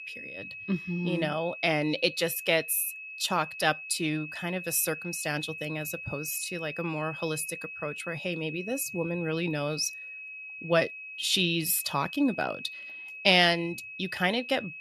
period, mm-hmm. you know, and it just gets chalked up to kind of a circumstantial thing as opposed to like a more holistic approach where, hey, maybe this woman really knows what she's talking about. And you kind of get